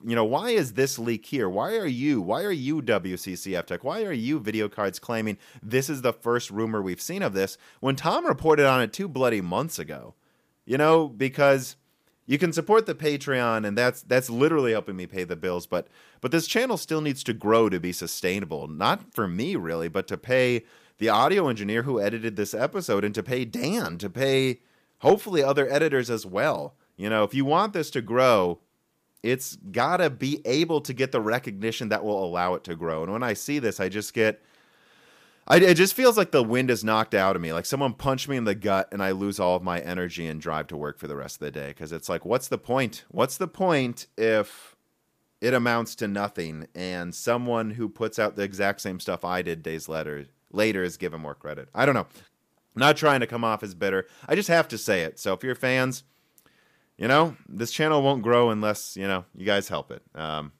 you know why is this leak here why are you why are you wccf tech why are you video cards claiming this is the first rumor we've seen of this when tom reported on it two bloody months ago you know because you can support the patreon and that's that's literally helping me pay the bills but but this channel still needs to grow to be sustainable not for me really but to pay the audio engineer who edited this episode and to pay dan to pay hopefully other editors as well you know, if you want this to grow, it's got to be able to get the recognition that will allow it to grow. And when I see this, I just get, I, it just feels like the wind is knocked out of me. Like someone punched me in the gut and I lose all of my energy and drive to work for the rest of the day. Cause it's like, what's the point? What's the point if it amounts to nothing and someone who puts out the exact same stuff I did days later, later is given more credit? I don't know. I'm not trying to come off as bitter. I just have to say it. So if you're fans, you know this channel won't grow unless you know you guys help it. Um,